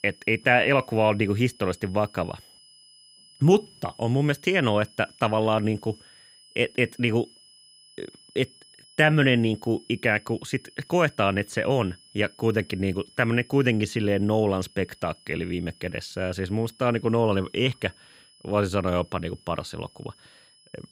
että ei tämä elokuva ole niinku historiallisesti vakava. Mutta on mun mielestä hienoa, että tavallaan niinku että et, niinku että tämmöinen niin kuin ikään kuin sit koetaan, että se on ja kuitenkin niin kuin, tämmöinen kuitenkin silleen Nolan spektaakkeli viime kädessä ja siis minusta tämä on niin Nolan, ehkä voisin sanoa jopa niin paras elokuva